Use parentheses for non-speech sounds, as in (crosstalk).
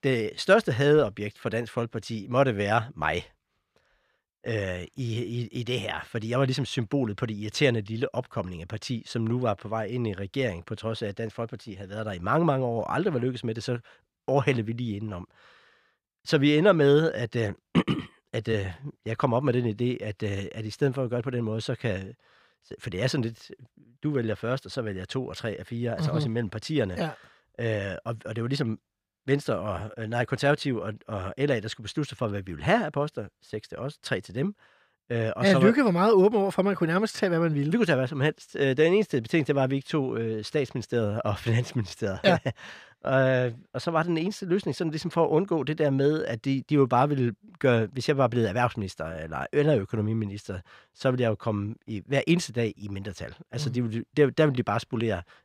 det største hadobjekt for Dansk Folkeparti måtte være mig. I, i, i det her. Fordi jeg var ligesom symbolet på det irriterende lille opkommning af parti, som nu var på vej ind i regeringen, på trods af, at Dansk Folkeparti havde været der i mange, mange år, og aldrig var lykkedes med det, så overhældte vi lige indenom. Så vi ender med, at jeg kom op med den idé, at i stedet for at gøre det på den måde, så kan... For det er sådan lidt, du vælger først, og så vælger to og tre og fire, mhm. altså også imellem partierne. Ja. Uh, og, og det var ligesom Venstre og, nej, Konservativ og, og LA, der skulle beslutte sig for, hvad vi ville have af poster. 6. også, tre til dem. Øh, ja, er lykke var meget åben overfor, at man kunne nærmest tage, hvad man ville? Det vi kunne tage hvad som helst. Øh, den eneste betingelse, var, at vi ikke tog øh, statsministeriet og finansministeriet. Ja. (laughs) øh, og så var den eneste løsning, sådan ligesom for at undgå det der med, at de, de jo bare ville gøre, hvis jeg var blevet erhvervsminister eller økonomiminister, så ville jeg jo komme i, hver eneste dag i mindretal. Altså, mm. de ville, de, der ville de bare spolere